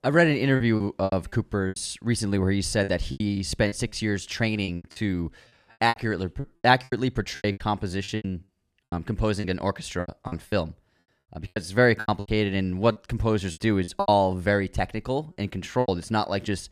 I read an interview of Cooper's recently where he said that he spent six years training to accurately, accurately portray composition, um, composing an orchestra on film. Because it's very complicated, and what composers do is all very technical and controlled. It's not like just,